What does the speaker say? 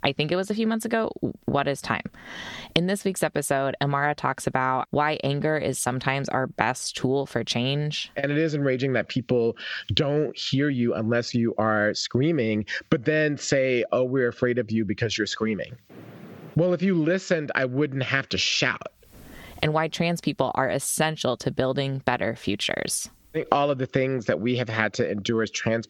I think it was a few months ago. What is time? In this week's episode, Amara talks about why anger is sometimes our best tool for change. And it is enraging that people don't hear you unless you are screaming, but then say, Oh, we're afraid of you because you're screaming. Well, if you listened, I wouldn't have to shout. And why trans people are essential to building better futures. I think all of the things that we have had to endure as trans